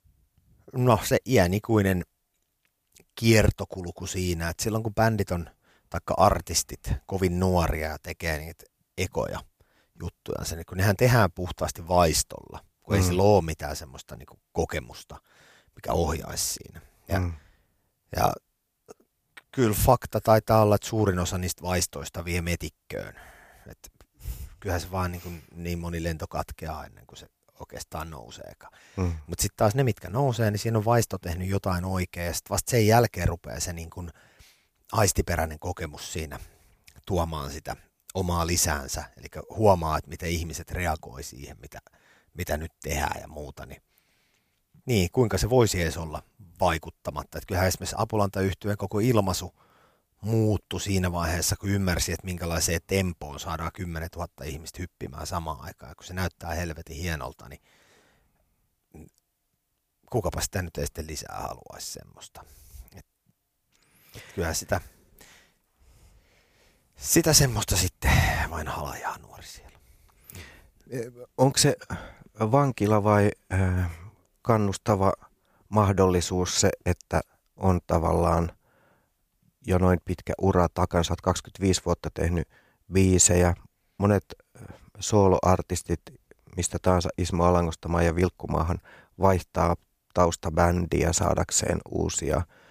no, se iänikuinen kiertokulku siinä, että silloin kun bändit on, taikka artistit, kovin nuoria ja tekee niitä ekoja, Juttujansa. Nehän tehdään puhtaasti vaistolla, kun mm. ei se ole mitään semmoista kokemusta, mikä ohjaisi siinä. Mm. Ja, ja kyllä fakta taitaa olla, että suurin osa niistä vaistoista vie metikköön. Että kyllähän se vaan niin, kuin niin moni lento katkeaa ennen kuin se oikeastaan nousee. Mm. Mutta sitten taas ne, mitkä nousee, niin siinä on vaisto tehnyt jotain oikeasti. Vasta sen jälkeen rupeaa se niin aistiperäinen kokemus siinä tuomaan sitä omaa lisäänsä, eli huomaa, että miten ihmiset reagoi siihen, mitä, mitä, nyt tehdään ja muuta, niin, kuinka se voisi edes olla vaikuttamatta. Että kyllähän esimerkiksi Apulantayhtiön koko ilmaisu muuttui siinä vaiheessa, kun ymmärsi, että minkälaiseen tempoon saadaan 10 000 ihmistä hyppimään samaan aikaan, ja kun se näyttää helvetin hienolta, niin Kukapa sitä nyt ei sitten lisää haluaisi semmoista. Et, et sitä sitä semmoista sitten vain halajaa nuori siellä. Onko se vankila vai kannustava mahdollisuus se, että on tavallaan jo noin pitkä ura takan, sä oot 25 vuotta tehnyt biisejä. Monet soloartistit, mistä tahansa Ismo Alangosta, ja Vilkkumaahan, vaihtaa taustabändiä saadakseen uusia